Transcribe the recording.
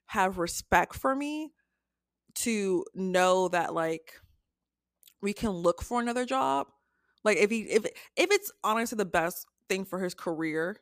have respect for me to know that like we can look for another job. Like if he if if it's honestly the best thing for his career,